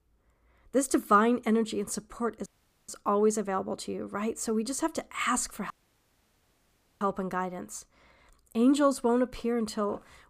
this divine energy and support is always available to you right so we just have to ask for help and guidance angels won't appear until